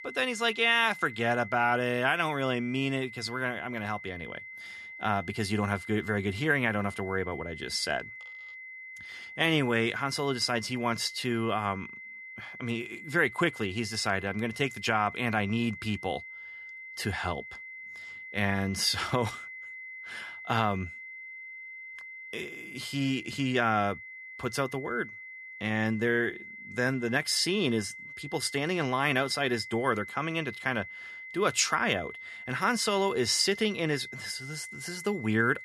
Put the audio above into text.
But then he's like, "Yeah, forget about it. I don't really mean it because we're gonna. I'm gonna help you anyway. Uh, because you don't have good, very good hearing. I don't have to worry about what I just said." anyway Han hansolo decides he wants to um i mean very quickly he's decided i'm going to take the job and i need people to help and so um he he uh puts out the word and there then the next scene is people standing in line outside his door they're coming in to kind of do a tryout. And Han Solo is sitting in his... This is, this is the weird